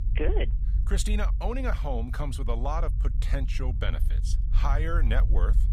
good. christina, owning a home comes with a lot of potential benefits. higher net worth,